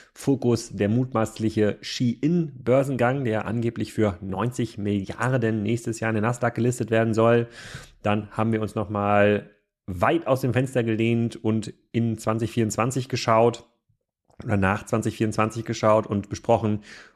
Fokus der mutmaßliche ski in börsengang der angeblich für 90 Milliarden nächstes Jahr in der NASDAQ gelistet werden soll. Dann haben wir uns noch mal weit aus dem Fenster gelehnt und in 2024 geschaut. Oder nach 2024 geschaut und besprochen,